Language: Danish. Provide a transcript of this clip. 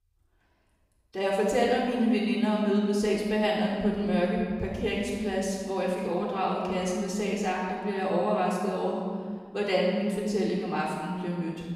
Da jeg fortæller mine veninder om mødet med sagsbehandleren på den mørke parkeringsplads, hvor jeg fik overdraget kassen med sagsakter, bliver jeg overrasket over, hvordan min fortælling om aftenen bliver mødt.